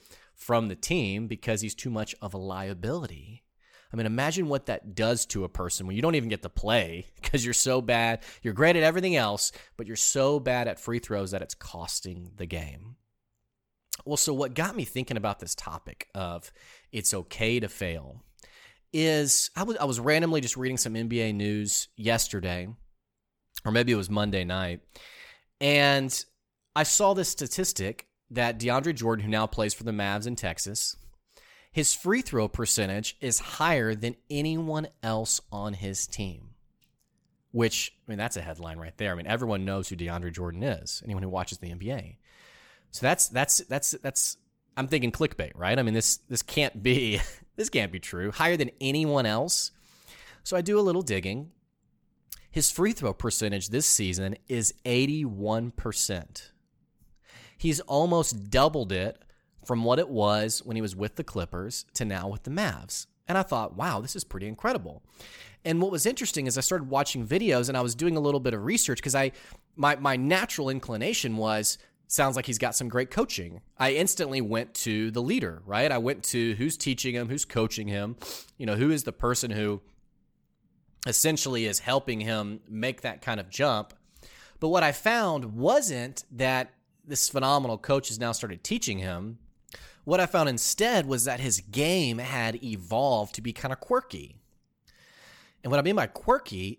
from the team because he's too much of a liability. I mean, imagine what that does to a person when you don't even get to play because you're so bad. You're great at everything else, but you're so bad at free throws that it's costing the game. Well, so what got me thinking about this topic of it's okay to fail is I was, I was randomly just reading some NBA news yesterday, or maybe it was Monday night, and I saw this statistic that DeAndre Jordan, who now plays for the Mavs in Texas, his free throw percentage is higher than anyone else on his team. Which I mean that's a headline right there. I mean everyone knows who Deandre Jordan is, anyone who watches the NBA. So that's that's that's that's I'm thinking clickbait, right? I mean this this can't be. This can't be true. Higher than anyone else. So I do a little digging. His free throw percentage this season is 81%. He's almost doubled it from what it was when he was with the clippers to now with the mavs and i thought wow this is pretty incredible and what was interesting is i started watching videos and i was doing a little bit of research because my, my natural inclination was sounds like he's got some great coaching i instantly went to the leader right i went to who's teaching him who's coaching him you know who is the person who essentially is helping him make that kind of jump but what i found wasn't that this phenomenal coach has now started teaching him what I found instead was that his game had evolved to be kind of quirky. And what I mean by quirky